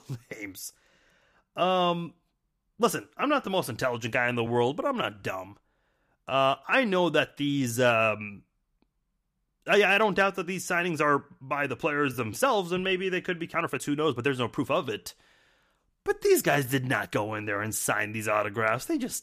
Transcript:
names. Um, listen, I'm not the most intelligent guy in the world, but I'm not dumb. Uh, I know that these. Um, I don't doubt that these signings are by the players themselves, and maybe they could be counterfeits. Who knows? But there's no proof of it. But these guys did not go in there and sign these autographs. They just